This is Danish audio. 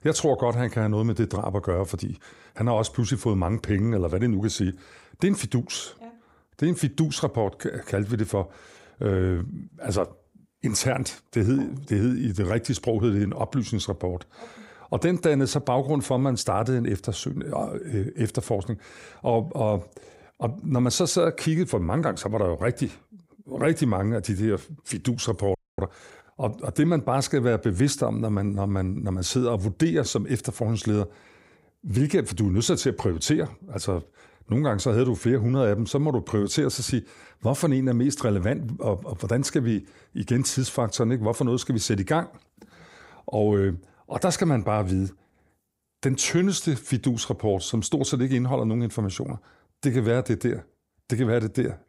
Jeg tror godt, han kan have noget med det drab at gøre, fordi han har også pludselig fået mange penge, eller hvad det nu kan sige. Det er en fidus. Ja. Det er en fidusrapport, kaldte vi det for. Øh, altså internt. Det hed, det hed, i det rigtige sprog, hed det en oplysningsrapport. Okay. Og den dannede så baggrund for, at man startede en øh, efterforskning. Og, og, og når man så sad og kiggede for mange gange, så var der jo rigtig, rigtig, mange af de der fidusrapporter. Og, og det, man bare skal være bevidst om, når man, når man, når man sidder og vurderer som efterforskningsleder, hvilke for du er nødt til at prioritere. Altså, nogle gange så havde du flere hundrede af dem, så må du prioritere og sige, hvorfor en er mest relevant, og, og, hvordan skal vi, igen tidsfaktoren, ikke? hvorfor noget skal vi sætte i gang? Og, øh, og, der skal man bare vide, den tyndeste fidusrapport, som stort set ikke indeholder nogen informationer, det kan være, det er der. Det kan være, det er der